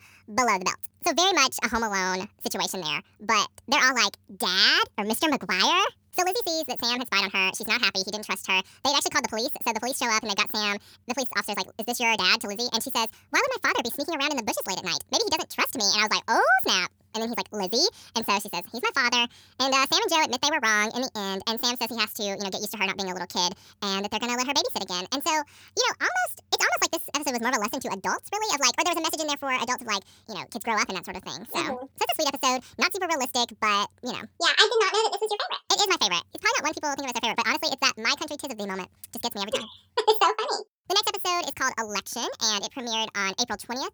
below the belt. So, very much a home alone situation there, but they're all like, Dad or Mr. McGuire? So, Lizzie sees that Sam had spied on her. She's not happy. He didn't trust her. They had actually called the police. So, the police show up and they've got Sam. The police officer is like, Is this your dad to Lizzie? And she says, Why would my father be sneaking around in the bushes late at night? Maybe he doesn't trust me. And I was like, Oh, snap. And then he's like Lizzie, and so she says he's my father. And uh, Sam and Joe admit they were wrong in the end. And Sam says he has to, you know, get used to her not being a little kid, and that they're gonna let her babysit again. And so, you know, almost it's almost like this episode was more of a lesson to adults, really, of like, or there was a message in there for adults of like, you know, kids grow up and that sort of thing. So, mm-hmm. so it's a sweet episode, not super realistic, but you know. Yeah, I did not know that this was your favorite. It is my favorite. It's probably not one people think of as their favorite, but honestly, it's that "My Country Tis of The" moment just gets me every time. that is so funny. The next episode is called Election, and it premiered on April